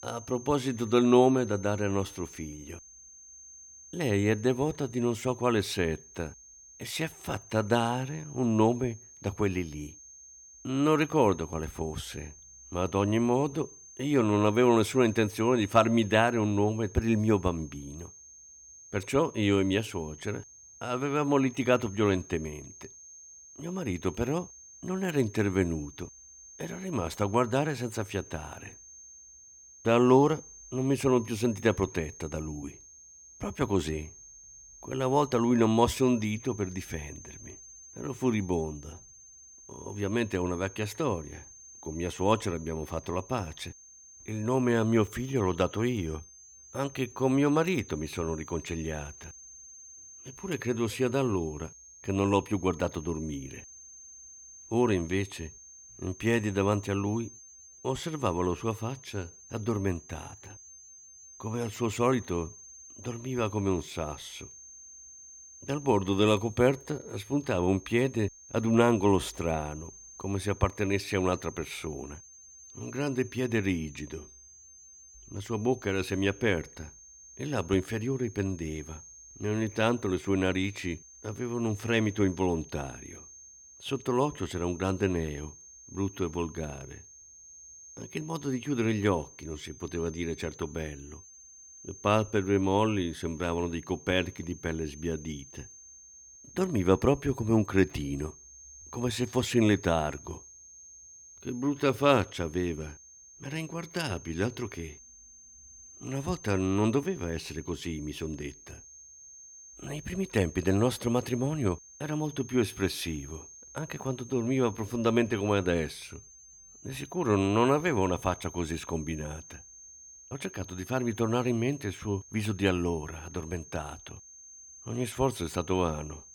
a proposito del nome da dare al nostro figlio. Lei è devota di non so quale setta e si è fatta dare un nome da quelli lì. Non ricordo quale fosse». Ma ad ogni modo io non avevo nessuna intenzione di farmi dare un nome per il mio bambino. Perciò io e mia suocera avevamo litigato violentemente. Mio marito, però, non era intervenuto. Era rimasto a guardare senza fiatare. Da allora non mi sono più sentita protetta da lui. Proprio così. Quella volta lui non mosse un dito per difendermi. Ero furibonda. Ovviamente è una vecchia storia. Con mia suocera abbiamo fatto la pace. Il nome a mio figlio l'ho dato io. Anche con mio marito mi sono riconciliata. Eppure credo sia da allora che non l'ho più guardato dormire. Ora invece, in piedi davanti a lui, osservavo la sua faccia addormentata. Come al suo solito, dormiva come un sasso. Dal bordo della coperta spuntava un piede ad un angolo strano come se appartenesse a un'altra persona. Un grande piede rigido. La sua bocca era semiaperta e il labbro inferiore pendeva e ogni tanto le sue narici avevano un fremito involontario. Sotto l'occhio c'era un grande neo, brutto e volgare. Anche il modo di chiudere gli occhi non si poteva dire certo bello. Le palpebre molli sembravano dei coperchi di pelle sbiadite. Dormiva proprio come un cretino, come se fossi in letargo. Che brutta faccia aveva. Ma era inguardabile, altro che. Una volta non doveva essere così, mi son detta. Nei primi tempi del nostro matrimonio, era molto più espressivo, anche quando dormiva profondamente come adesso. Di sicuro, non aveva una faccia così scombinata. Ho cercato di farmi tornare in mente il suo viso di allora, addormentato. Ogni sforzo è stato vano.